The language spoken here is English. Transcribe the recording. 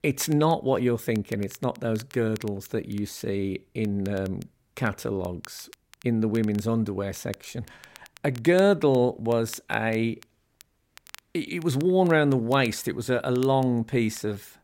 it's not what you're thinking, it's not those girdles that you see in um, catalogues in the women's underwear section. A girdle was a it was worn around the waist, it was a, a long piece of